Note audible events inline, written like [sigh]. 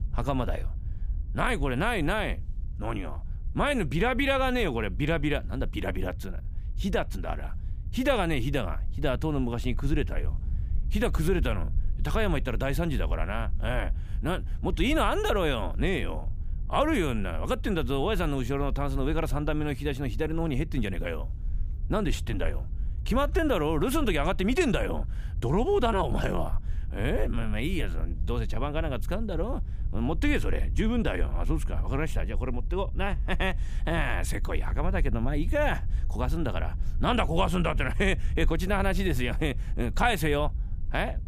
はかまだよないこれないない何よ前のビラビラがねえよこれビラビラなんだビラビラっつうのヒダっつうんだあらヒダがねえヒダがヒダはとうの昔に崩れたよヒダ崩れたの高山行ったら大惨事だからな,えっなもっといいのあんだろうよねえよあるよな分かってんだぞおやさんの後ろのタンスの上から三段目の引き出しの左の方に減ってんじゃねえかよ。なんで知ってんだよ。決まってんだろ留守の時上がって見てんだよ。泥棒だなお前は。ええー、あまあいいやぞ。どうせ茶番かなんか使うんだろ持ってけそれ。十分だよ。あそうっすか。分かりました。じゃあこれ持ってこ。なえ [laughs]、せっかい袴だけどまあいいか。焦がすんだから。なんだ焦がすんだっての [laughs] え、こっちの話ですよ。[laughs] 返せよ。え